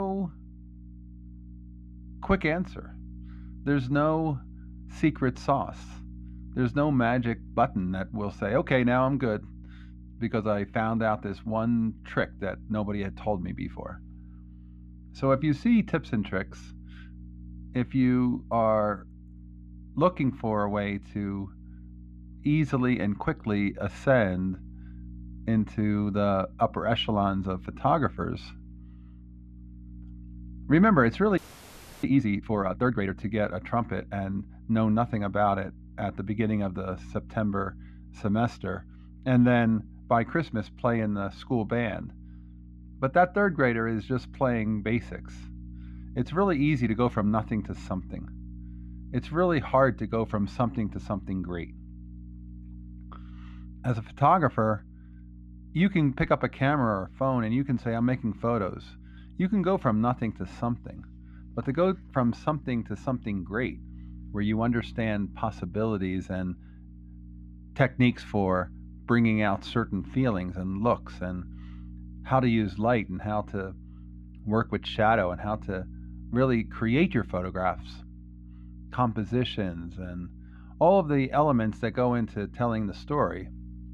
quick answer. There's no secret sauce. There's no magic button that will say, okay, now I'm good because I found out this one trick that nobody had told me before. So if you see tips and tricks, if you are looking for a way to easily and quickly ascend into the upper echelons of photographers, Remember, it's really easy for a third grader to get a trumpet and know nothing about it at the beginning of the September semester, and then by Christmas play in the school band. But that third grader is just playing basics. It's really easy to go from nothing to something. It's really hard to go from something to something great. As a photographer, you can pick up a camera or a phone and you can say, I'm making photos you can go from nothing to something but to go from something to something great where you understand possibilities and techniques for bringing out certain feelings and looks and how to use light and how to work with shadow and how to really create your photographs compositions and all of the elements that go into telling the story